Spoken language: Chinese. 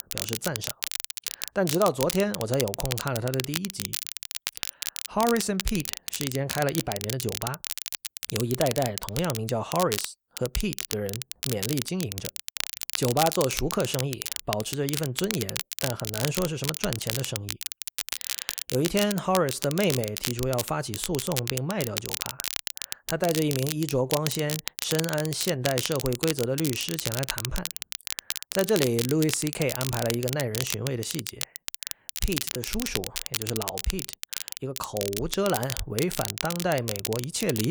表示赞赏，但直到昨天我才有空看了他的第一集。Horace and Pete 是一间开了一百年的酒吧，由一代代同样名叫 Horace 和 Pete 的人勉力经营着。酒吧做熟客生意，保持着一份尊严，但很难说是什么赚钱的生意。有一天，Horace 的妹妹提出要发起诉讼并卖掉酒吧。他带着一名衣着光鲜、深谙现代社会规则的律师前来谈判。在这里，Louis C.K. 安排了一个耐人寻味的细节：Pete 的叔叔，也就是老 Pete，一个口无遮拦、违反当代美国一切礼